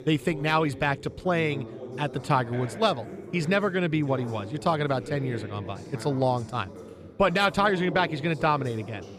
they think now he's back to playing at the Tiger Woods level. He's never going to be what he was. You're talking about ten years have gone by; it's a long time. But now Tiger's going back; he's going to dominate again.